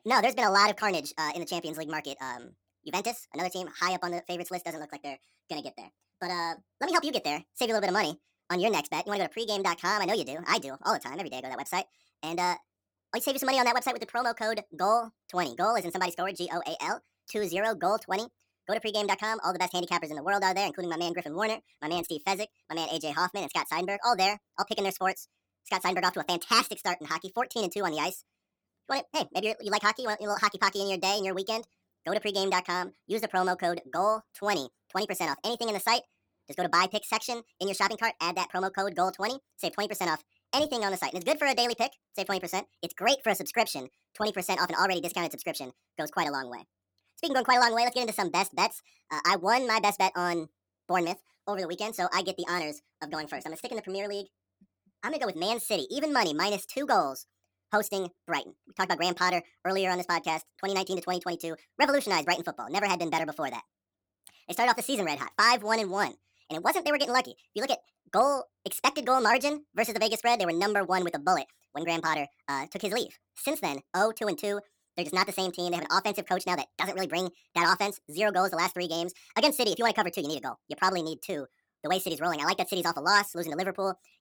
No, there's been a lot of carnage uh, in the Champions League market. Um, Juventus, another team high up on the favorites list doesn't look like they're going to get there. But uh, let me help you get there. Save you a little bit of money on your next bet. You want to go to pregame.com. I know you do. I do all the time. Every day I go to that website. And uh, I'll save you some money on that website with the promo code GOAL20. GOAL is in somebody scored G O A L 20 GOAL20. Go to Pregame.com. All the best handicappers in the world are there, including my man Griffin Warner, my man Steve Fezik, my man A.J. Hoffman, and Scott Seidenberg. All there. All picking their sports. Scott Seidenberg off to a fantastic start in hockey. 14-2 and two on the ice. If you want to, Hey, maybe you're, you like hockey. You want a little hockey-pocky in your day, and your weekend. Go to Pregame.com. Use the promo code GOAL20. 20% off anything in the site. Just go to buy pick section in your shopping cart, add that promo code GOAL20, save 20% off anything on the site. And it's good for a daily pick, save 20%. It's great for a subscription, 20% off an already discounted subscription goes quite a long way. Speaking of going quite a long way, let's get into some best bets. Uh, I won my best bet on Bournemouth over the weekend, so I get the honors of going first. I'm gonna stick in the Premier League. I'm going to go with Man City, even money minus two goals, hosting Brighton. We talked about Graham Potter earlier on this podcast. 2019 to 2022 revolutionized Brighton football. Never had been better before that. They started off the season red hot, five one and one, and it wasn't they were getting lucky. If you look at goal expected goal margin versus the Vegas spread, they were number one with a bullet when Graham Potter uh, took his leave. Since then, O2 and 2, they're just not the same team. They have an offensive coach now that doesn't really bring that offense. Zero goals the last 3 games. Against City, if you want to cover 2, you need a goal. You probably need two. The way City's rolling. I like that City's off a loss, losing to Liverpool.